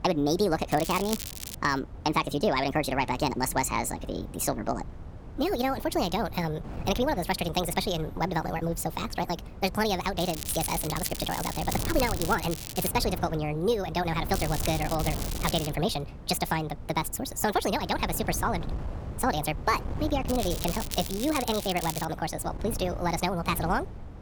I would maybe look at code academy um in fact, if you do, I would encourage you to write back in unless Wes has like the the silver bullet no, you know unfortunately, I don't um and it can be one of those frustrating things especially in web development where it moves so fast right like there's plenty of outdated css and javascript tutorials out there but that's probably not what you want and it's especially difficult when you're new and don't know how to filter what's good or old or outdated information just to find the, the best sources so unfortunately no i don't have a super solid solid answer but maybe our community can help if you have any favorite web development courses well please do let us know and we'll pass it along